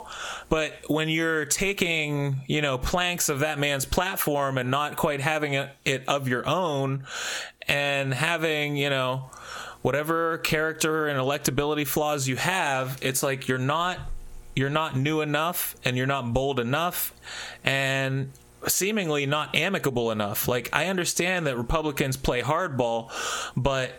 but when you're taking, you know, planks of that man's platform and not quite having it of your own and having, you know, whatever character and electability flaws you have, it's like you're not you're not new enough and you're not bold enough and seemingly not amicable enough. Like I understand that Republicans play hardball, but